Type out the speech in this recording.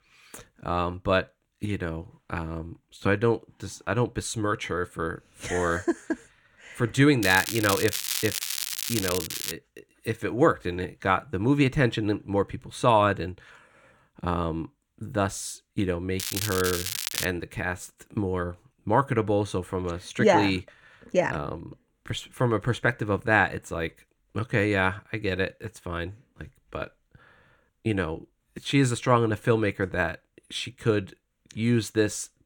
um, but you know um, so I don't I don't besmirch her for for for doing that you know if if you know if it worked and it got the movie attention and more people saw it and um, thus you know making her and the cast more marketable so from a strictly yeah, yeah. um pers- from a perspective of that it's like okay yeah i get it it's fine like but you know she is a strong enough filmmaker that she could use this